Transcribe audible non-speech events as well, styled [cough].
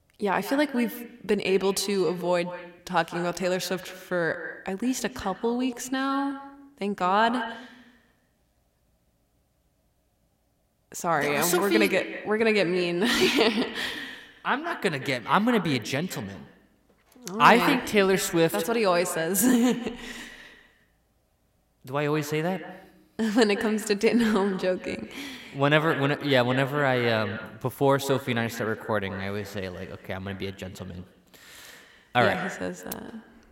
yeah i feel like we've been able to avoid talking about taylor swift for at least a couple weeks now thank god sorry I'm, Sophie, we're gonna get we're gonna get mean [laughs] i'm not gonna get i'm gonna be a gentleman all I name. think Taylor Swift. That's what he always says. [laughs] Do I always say that? [laughs] when it comes to t- no, i home joking. Whenever when yeah, whenever I um before Sophie and I start recording, I always say like, "Okay, I'm going to be a gentleman." All yeah, right. Yeah, he says that.